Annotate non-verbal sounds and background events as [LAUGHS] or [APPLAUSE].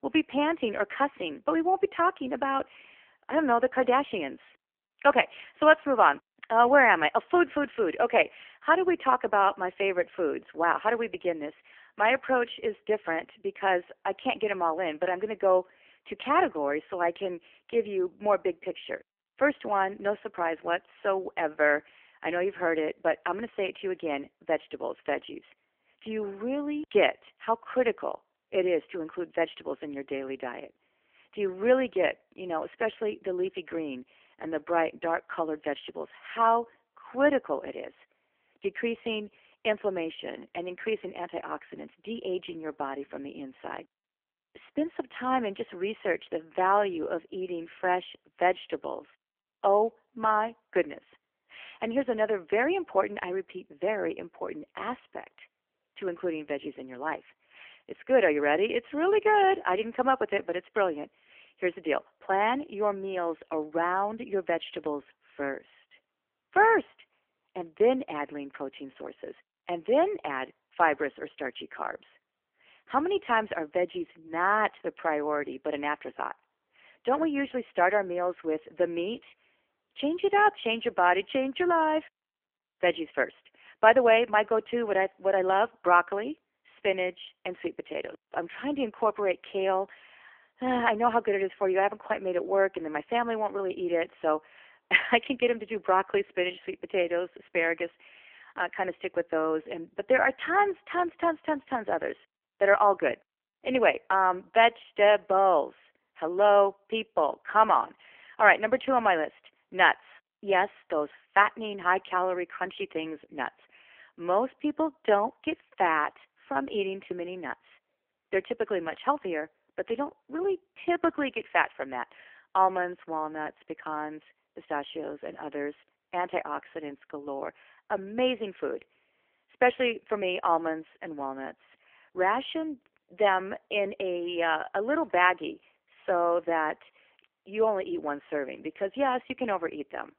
We'll be panting or cussing, but we won't be talking about, I don't know, the Kardashians. Okay, so let's move on. Uh, where am I? A oh, food, food, food. Okay. How do we talk about my favorite foods? Wow. How do we begin this? My approach is different because I can't get them all in, but I'm going to go to categories so I can give you more big picture. First one, no surprise whatsoever. I know you've heard it, but I'm going to say it to you again vegetables, veggies. Do you really get how critical it is to include vegetables in your daily diet? Do you really get, you know, especially the leafy green? And the bright, dark colored vegetables, how critical it is, decreasing inflammation and increasing antioxidants, de aging your body from the inside. Spend some time and just research the value of eating fresh vegetables. Oh my goodness. And here's another very important, I repeat, very important aspect to including veggies in your life. It's good. Are you ready? It's really good. I didn't come up with it, but it's brilliant. Here's the deal. Plan your meals around your vegetables first. First, and then add lean protein sources, and then add fibrous or starchy carbs. How many times are veggies not the priority but an afterthought? Don't we usually start our meals with the meat? Change it up, change your body, change your life. Veggies first. By the way, my go-to what I what I love, broccoli, spinach, and sweet potatoes. I'm trying to incorporate kale uh, I know how good it is for you. I haven't quite made it work, and then my family won't really eat it. So [LAUGHS] I can get them to do broccoli, spinach, sweet potatoes, asparagus. Uh, kind of stick with those. And but there are tons, tons, tons, tons, tons others that are all good. Anyway, um, vegetables. Hello, people. Come on. All right. Number two on my list: nuts. Yes, those fattening, high-calorie, crunchy things. Nuts. Most people don't get fat from eating too many nuts. They're typically much healthier. But they don't really typically get fat from that. Almonds, walnuts, pecans, pistachios, and others, antioxidants galore. Amazing food, especially for me, almonds and walnuts. Ration them in a, uh, a little baggie so that you only eat one serving, because yes, you can overeat them.